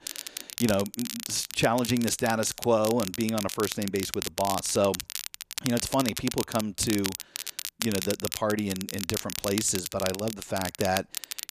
you know, challenging the status quo and being on a first name base with the boss. So, you know, it's funny people come to, you know, the the party in, in different places, but I love the fact that